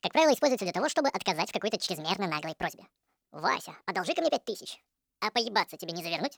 Как правило, используется для того, чтобы отказать в какой-то чрезмерно наглой просьбе. «Вася, одолжи-ка мне пять тысяч». «А поебаться тебе не